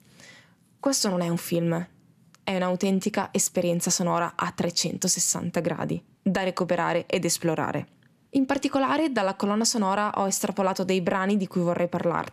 Questo non è un film. È un'autentica esperienza sonora a 360 gradi, da recuperare ed esplorare. In particolare, dalla colonna sonora ho estrapolato dei brani di cui vorrei